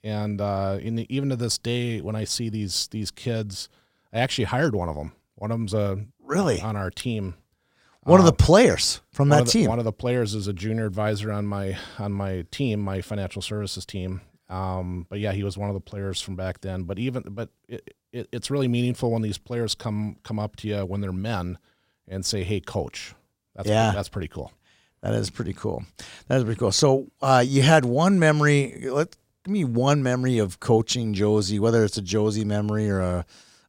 and uh, in the, even to this day, when I see these these kids, I actually hired one of them. One of them's a really a, on our team. One um, of the players from that the, team. One of the players is a junior advisor on my on my team, my financial services team. Um, but yeah, he was one of the players from back then. But even but it, it, it's really meaningful when these players come come up to you when they're men and say, "Hey, coach." that's, yeah. pretty, that's pretty cool. That is pretty cool. That is pretty cool. So uh, you had one memory. Let give me one memory of coaching Josie. Whether it's a Josie memory or a